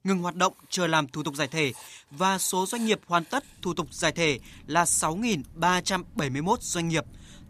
ngừng hoạt động chờ làm thủ tục giải thể và số doanh nghiệp hoàn tất thủ tục giải thể là 6.371 doanh nghiệp,